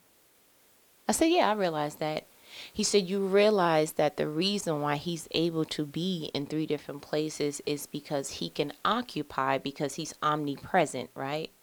I said, yeah, I realize that. He said, you realize that the reason why he's able to be in three different places is because he can occupy because he's omnipresent, right?